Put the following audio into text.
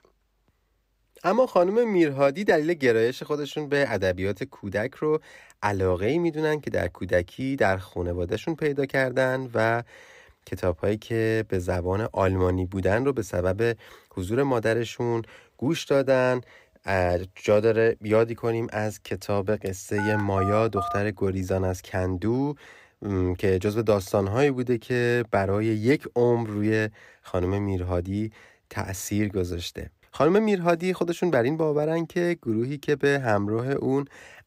اما خانم میرهادی دلیل گرایش خودشون به ادبیات کودک رو علاقه ای می میدونن که در کودکی در خانوادهشون پیدا کردن و کتابهایی که به زبان آلمانی بودن رو به سبب حضور مادرشون گوش دادن جا داره یادی کنیم از کتاب قصه مایا دختر گریزان از کندو که جزو داستانهایی بوده که برای یک عمر روی خانم میرهادی تأثیر گذاشته خانم میرهادی خودشون بر این باورن که گروهی که به همراه اون